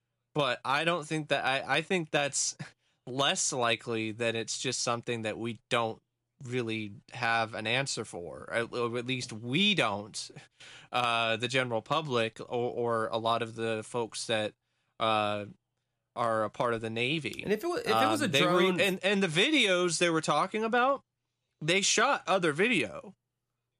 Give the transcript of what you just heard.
But I don't think that, I I think that's less likely than it's just something that we don't really have an answer for. At, or at least we don't, uh, the general public, or, or a lot of the folks that, uh, are a part of the navy, and if it was, if it was a um, drone, were, and, and the videos they were talking about, they shot other video